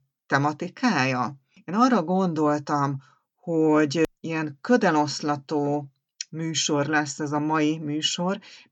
tematikája? Én arra gondoltam, hogy Ilyen ködeloszlató műsor lesz ez a mai műsor,